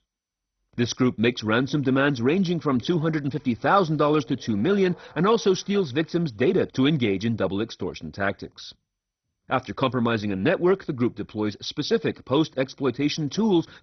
This group makes ransom demands ranging from $250,000 to $2 million and also steals victims' data to engage in double extortion tactics. After compromising a network, the group deploys specific post-exploitation tools